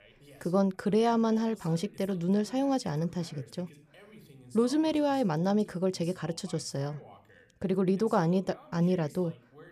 그건 그래야만 할 방식대로 눈을 사용하지 않은 탓이겠죠. 로즈메리와의 만남이 그걸 제게 가르쳐 줬어요. 그리고 리도가 아니더라도